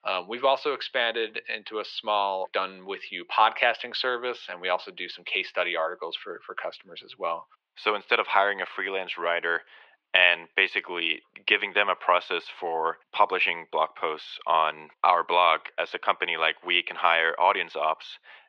Um, we've also expanded into a small done with you podcasting service, and we also do some case study articles for for customers as well. So instead of hiring a freelance writer and basically giving them a process for publishing blog posts on our blog as a company like we can hire audience ops